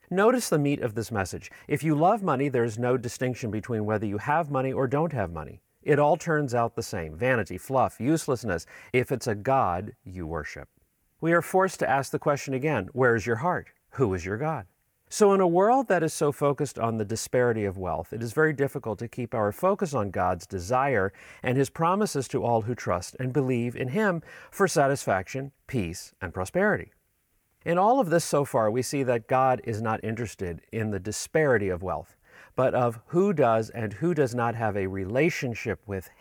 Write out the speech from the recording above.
Notice the meat of this message. If you love money, there's no distinction between whether you have money or don't have money. It all turns out the same vanity, fluff, uselessness, if it's a God you worship. We are forced to ask the question again where is your heart? Who is your God? So, in a world that is so focused on the disparity of wealth, it is very difficult to keep our focus on God's desire and his promises to all who trust and believe in him for satisfaction, peace, and prosperity. In all of this so far, we see that God is not interested in the disparity of wealth but of who does and who does not have a relationship with